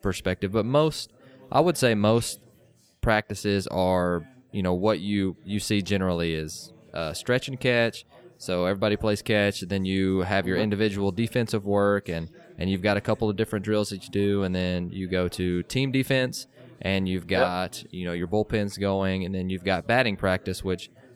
perspective but most i would say most practices are, you know, what you you see generally is uh, stretch and catch. So everybody plays catch. And then you have your individual defensive work and and you've got a couple of different drills that you do. And then you go to team defense and you've got, yep. you know, your bullpens going and then you've got batting practice, which